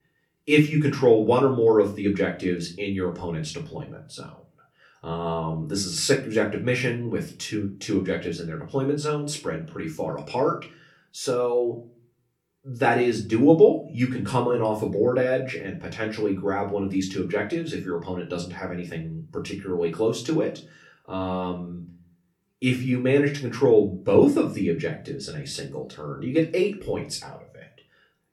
if you control one or more of the objectives in your opponent's deployment so. Um, this is a sick objective mission with two two objectives in their deployment zone, spread pretty far apart. So that is doable. You can come in off a board edge and potentially grab one of these two objectives if your opponent doesn't have anything particularly close to it. Um, if you manage to control both of the objectives in a single turn, you get eight points out of it,